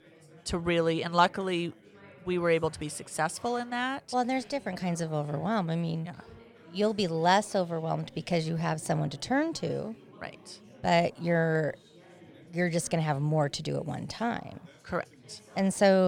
to really, and luckily we were able to be successful in that. Well, and there's different kinds of overwhelm. I mean, yeah. you'll be less overwhelmed because you have someone to turn to, right? But you're you're just going to have more to do at one time, correct? And so